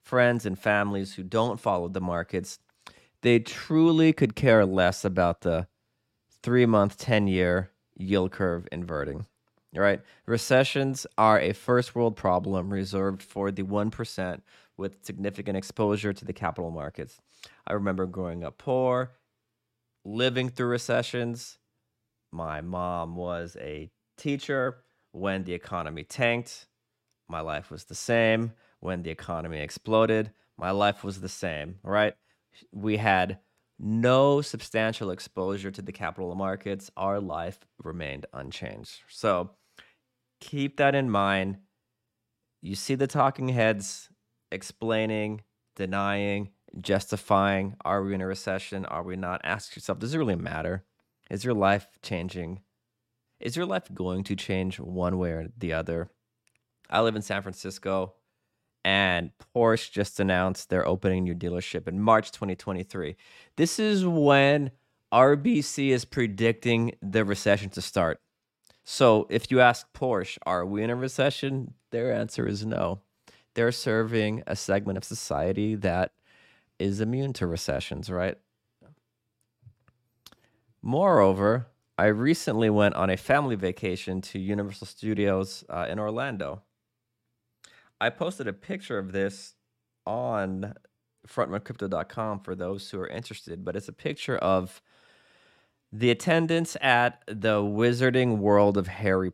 friends and families who don't follow the markets, they truly could care less about the 3-month 10-year yield curve inverting. All right? Recessions are a first-world problem reserved for the 1% with significant exposure to the capital markets. I remember growing up poor, living through recessions, my mom was a teacher when the economy tanked. My life was the same. When the economy exploded, my life was the same, right? We had no substantial exposure to the capital markets. Our life remained unchanged. So keep that in mind. You see the talking heads explaining, denying, justifying are we in a recession? Are we not? Ask yourself does it really matter? Is your life changing? Is your life going to change one way or the other? I live in San Francisco, and Porsche just announced they're opening a new dealership in March 2023. This is when RBC is predicting the recession to start. So if you ask Porsche, are we in a recession? Their answer is no. They're serving a segment of society that is immune to recessions, right? Moreover, I recently went on a family vacation to Universal Studios uh, in Orlando. I posted a picture of this on FrontmanCrypto.com for those who are interested. But it's a picture of the attendance at the Wizarding World of Harry